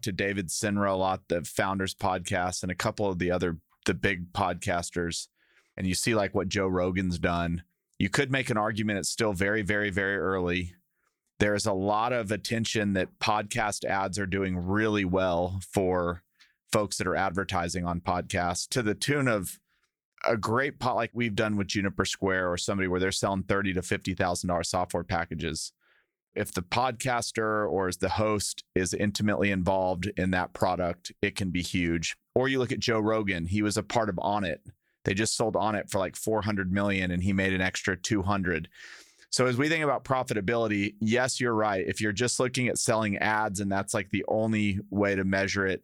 to David Sinra a lot, the Founders Podcast, and a couple of the other the big podcasters, and you see like what Joe Rogan's done. You could make an argument; it's still very, very, very early. There is a lot of attention that podcast ads are doing really well for folks that are advertising on podcasts, to the tune of a great pot like we've done with Juniper Square or somebody where they're selling thirty 000 to fifty thousand dollars software packages if the podcaster or as the host is intimately involved in that product it can be huge or you look at joe rogan he was a part of on it they just sold on it for like 400 million and he made an extra 200 so as we think about profitability yes you're right if you're just looking at selling ads and that's like the only way to measure it